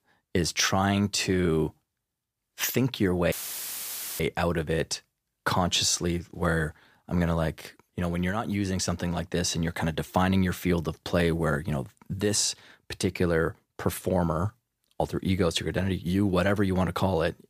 is trying to think your way out of it consciously where I'm going to like, you know, when you're not using something like this and you're kind of defining your field of play where, you know, this particular performer, alter through ego, or through identity, you whatever you want to call it,